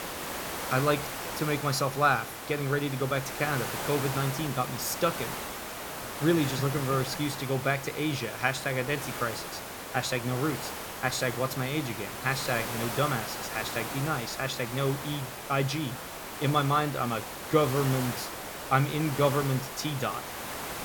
I like to make myself laugh. Getting ready to go back to Canada, but COVID 19 got me stuck in. Really just looking for an excuse to go back to Asia. Hashtag identity crisis. Hashtag no roots. Hashtag what's my age again. Hashtag no dumbasses. Hashtag be nice. Hashtag no EIG. In my mind, I'm a government. I'm in government T dot.